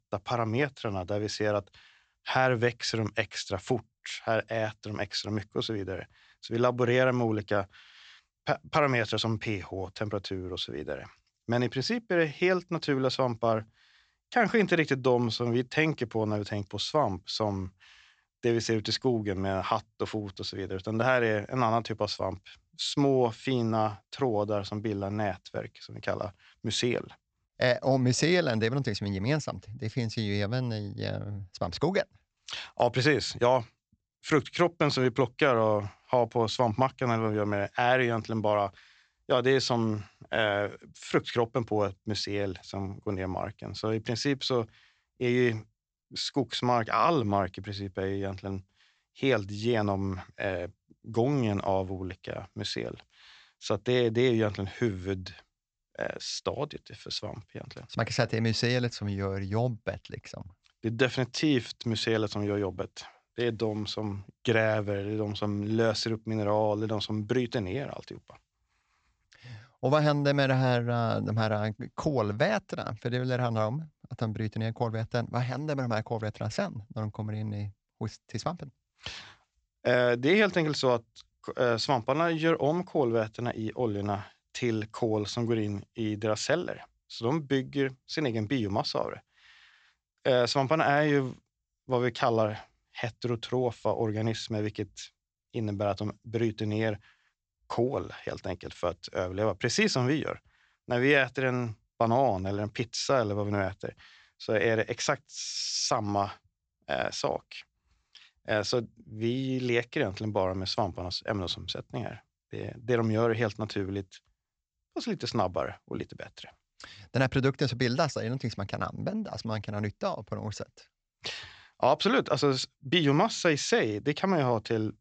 parametrarna där vi ser att här växer de extra fort. Här äter de extra mycket och så vidare. Så vi laborerar med olika parametrar som pH, temperatur och så vidare. Men i princip är det helt naturliga svampar. Kanske inte riktigt de som vi tänker på när vi tänker på svamp, som det vi ser ute i skogen med hatt och fot och så vidare, utan det här är en annan typ av svamp. Små fina trådar som bildar nätverk som vi kallar mycel. Eh, och mycelen, det är väl någonting som är gemensamt? Det finns ju även i eh, svampskogen. Ja, precis. Ja, fruktkroppen som vi plockar och har på svampmackan eller vad vi gör med det, är egentligen bara... Ja, det är som eh, fruktkroppen på ett mycel som går ner i marken. Så i princip så är ju Skogsmark, all mark i princip, är ju egentligen helt genomgången eh, av olika museer. Så att det, det är ju egentligen huvudstadiet eh, för svamp. Egentligen. Så man kan säga att det är museet som gör jobbet? Liksom. Det är definitivt museet som gör jobbet. Det är de som gräver, det är de som löser upp mineraler, det är de som bryter ner alltihopa. Och Vad händer med det här, de här kolvätena? För det är väl det det handlar om, att de bryter ner kolväten. Vad händer med de här kolvätena sen, när de kommer in i, hos, till svampen? Det är helt enkelt så att svamparna gör om kolvätena i oljorna till kol som går in i deras celler. Så de bygger sin egen biomassa av det. Svamparna är ju vad vi kallar heterotrofa organismer, vilket innebär att de bryter ner kol helt enkelt för att överleva. Precis som vi gör. När vi äter en banan eller en pizza eller vad vi nu äter, så är det exakt samma eh, sak. Eh, så vi leker egentligen bara med svamparnas ämnesomsättningar. Det, det de gör är helt naturligt och lite snabbare och lite bättre. Den här produkten som bildas, det är det något som man kan använda, som man kan ha nytta av på något sätt? Ja, absolut! Alltså, biomassa i sig, det kan man ju ha till